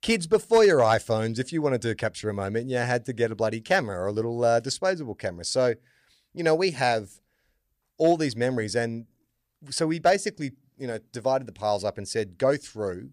kids before your iPhones if you wanted to capture a moment you had to get a bloody camera or a little uh, disposable camera so you know we have all these memories and so we basically you know divided the piles up and said go through